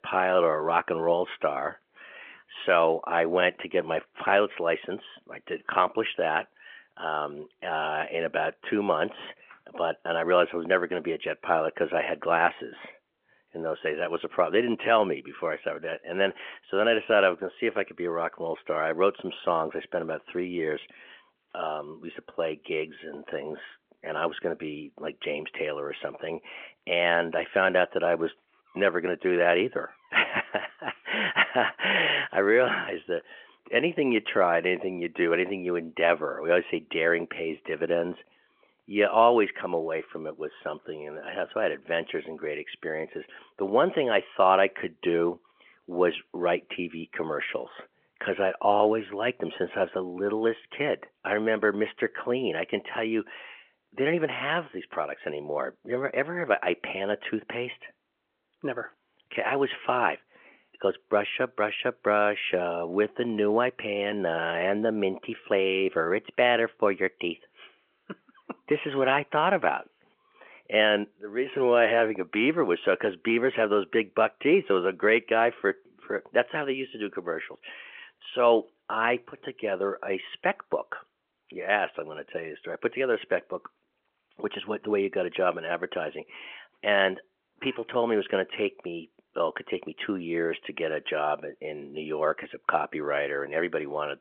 pilot or a rock and roll star. So, I went to get my pilot's license. I did accomplish that um, uh, in about two months. But, and I realized I was never going to be a jet pilot because I had glasses in those days. That was a problem. They didn't tell me before I started that. And then, so then I decided I was going to see if I could be a rock and roll star. I wrote some songs. I spent about three years. Um, we used to play gigs and things. And I was going to be like James Taylor or something. And I found out that I was never going to do that either. I realized that anything you try anything you do, anything you endeavor, we always say daring pays dividends. You always come away from it with something and so I had adventures and great experiences. The one thing I thought I could do was write TV commercials because I'd always liked them since I was the littlest kid. I remember Mr. Clean. I can tell you, they don't even have these products anymore. Remember ever have a iPana toothpaste? Never. Okay, I was five. It goes, brush up, brush up, brush up uh, with the new pen uh, and the minty flavor. It's better for your teeth. this is what I thought about. And the reason why having a beaver was so, because beavers have those big buck teeth. So it was a great guy for, for, that's how they used to do commercials. So I put together a spec book. You asked, I'm going to tell you the story. I put together a spec book, which is what the way you got a job in advertising. And people told me it was going to take me, Oh, it could take me two years to get a job in New York as a copywriter, and everybody wanted